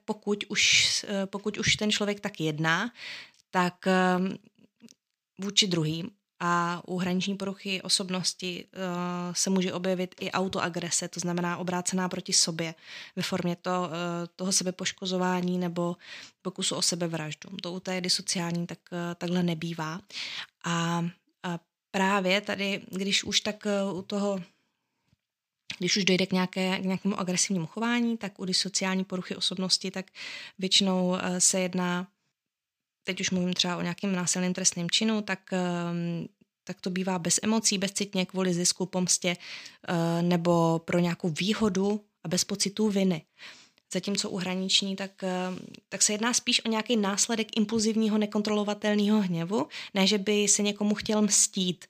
pokud už, pokud už ten člověk tak jedná, tak vůči druhým. A u hraniční poruchy osobnosti uh, se může objevit i autoagrese, to znamená obrácená proti sobě ve formě to, uh, toho sebepoškozování nebo pokusu o sebevraždu. To u té disociální tak, uh, takhle nebývá. A uh, právě tady, když už tak uh, u toho, když už dojde k, nějaké, k nějakému agresivnímu chování, tak u disociální poruchy osobnosti tak většinou uh, se jedná teď už mluvím třeba o nějakém násilným trestným činu, tak, tak to bývá bez emocí, bez citně, kvůli zisku, pomstě nebo pro nějakou výhodu a bez pocitů viny. Zatímco u tak, tak, se jedná spíš o nějaký následek impulzivního nekontrolovatelného hněvu, ne, by se někomu chtěl mstít.